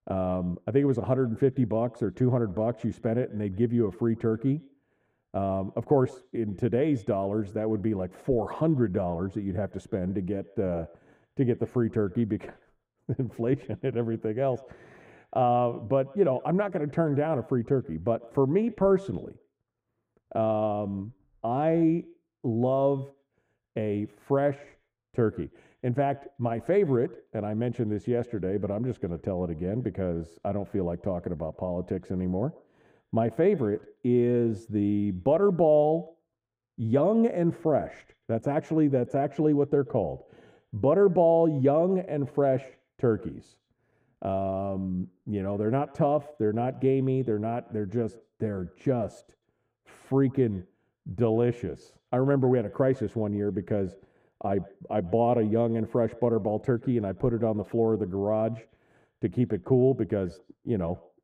Um, I think it was 150 bucks or 200 bucks. You spent it, and they'd give you a free turkey. Um, Of course, in today's dollars, that would be like 400 dollars that you'd have to spend to get uh, to get the free turkey because inflation and everything else. Uh, But you know, I'm not going to turn down a free turkey. But for me personally. Um, I love a fresh turkey. In fact, my favorite, and I mentioned this yesterday, but I'm just going to tell it again because I don't feel like talking about politics anymore. My favorite is the butterball young and fresh. That's actually that's actually what they're called. Butterball young and fresh turkeys. Um, you know, they're not tough, they're not gamey, they're not they're just they're just Freaking delicious! I remember we had a crisis one year because I I bought a young and fresh butterball turkey and I put it on the floor of the garage to keep it cool because you know